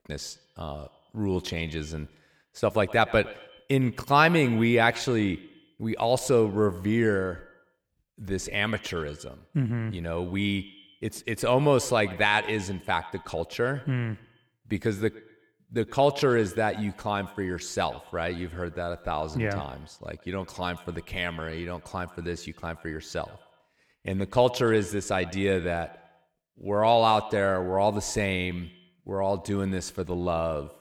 uh rule changes and stuff like that but in climbing we actually we also revere this amateurism mm-hmm. you know we it's it's almost like that is in fact the culture mm. because the the culture is that you climb for yourself right you've heard that a thousand yeah. times like you don't climb for the camera you don't climb for this you climb for yourself and the culture is this idea that we're all out there we're all the same we're all doing this for the love